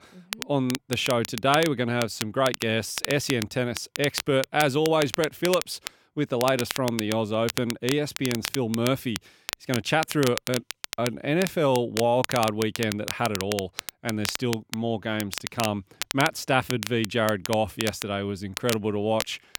On the show today, we're going to have some great guests SEN tennis expert, as always, Brett Phillips. With the latest from the Oz Open. ESPN's Phil Murphy is going to chat through an NFL wildcard weekend that had it all, and there's still more games to come. Matt Stafford v. Jared Goff yesterday was incredible to watch uh,